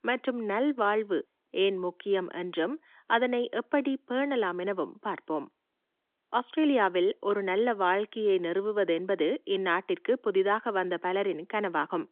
மற்றும் நல்வாழ்வு ஏன் முக்கியம் என்றும் அதனை எப்படி பேணலாம் எனவும் பார்ப்போம் ஆஸ்திரேலியாவில் ஒரு நல்ல வாழ்க்கையை நிறுவுவது இந்நாட்டிற்கு புதிதாக வந்த பலரின் கனவாகும்